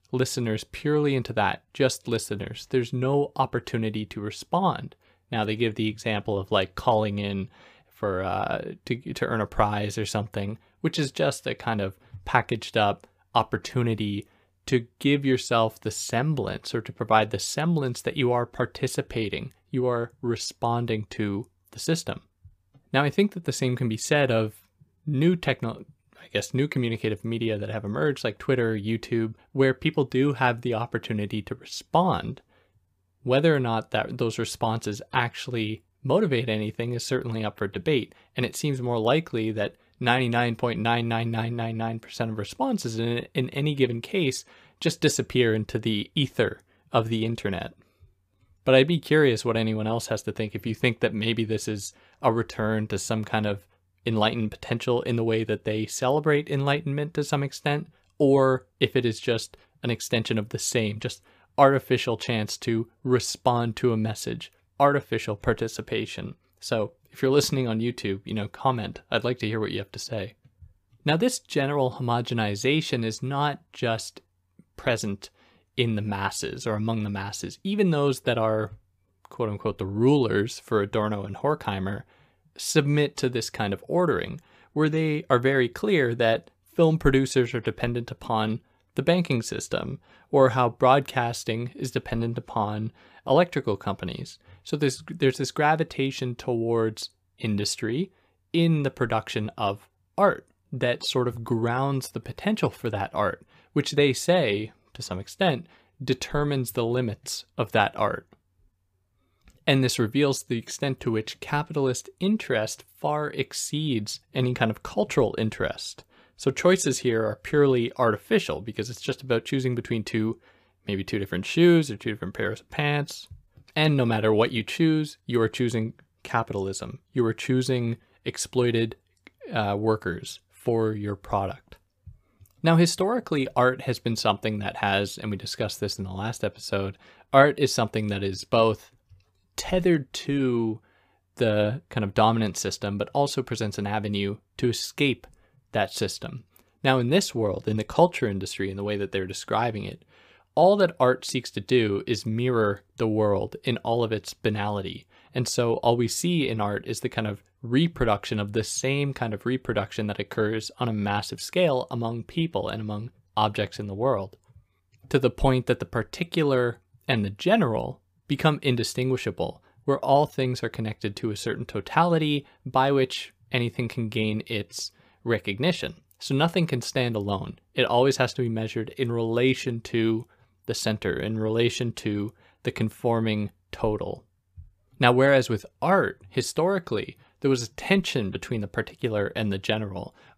listeners purely into that just listeners there's no opportunity to respond now they give the example of like calling in for uh, to to earn a prize or something which is just a kind of packaged up opportunity to give yourself the semblance or to provide the semblance that you are participating you are responding to the system now I think that the same can be said of new techno, I guess, new communicative media that have emerged, like Twitter, or YouTube, where people do have the opportunity to respond. Whether or not that those responses actually motivate anything is certainly up for debate, and it seems more likely that ninety-nine point nine nine nine nine nine percent of responses in, in any given case just disappear into the ether of the internet. But I'd be curious what anyone else has to think if you think that maybe this is. A return to some kind of enlightened potential in the way that they celebrate enlightenment to some extent, or if it is just an extension of the same, just artificial chance to respond to a message, artificial participation. So if you're listening on YouTube, you know, comment. I'd like to hear what you have to say. Now, this general homogenization is not just present in the masses or among the masses, even those that are quote unquote the rulers for Adorno and Horkheimer. Submit to this kind of ordering where they are very clear that film producers are dependent upon the banking system, or how broadcasting is dependent upon electrical companies. So, there's, there's this gravitation towards industry in the production of art that sort of grounds the potential for that art, which they say to some extent determines the limits of that art. And this reveals the extent to which capitalist interest far exceeds any kind of cultural interest. So, choices here are purely artificial because it's just about choosing between two, maybe two different shoes or two different pairs of pants. And no matter what you choose, you are choosing capitalism. You are choosing exploited uh, workers for your product. Now, historically, art has been something that has, and we discussed this in the last episode, art is something that is both. Tethered to the kind of dominant system, but also presents an avenue to escape that system. Now, in this world, in the culture industry, in the way that they're describing it, all that art seeks to do is mirror the world in all of its banality. And so, all we see in art is the kind of reproduction of the same kind of reproduction that occurs on a massive scale among people and among objects in the world, to the point that the particular and the general. Become indistinguishable, where all things are connected to a certain totality by which anything can gain its recognition. So nothing can stand alone. It always has to be measured in relation to the center, in relation to the conforming total. Now, whereas with art, historically, there was a tension between the particular and the general.